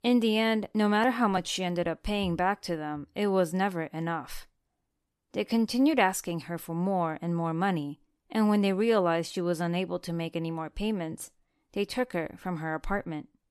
In the end, no matter how much she ended up paying back to them, it was never enough. They continued asking her for more and more money, and when they realized she was unable to make any more payments, they took her from her apartment.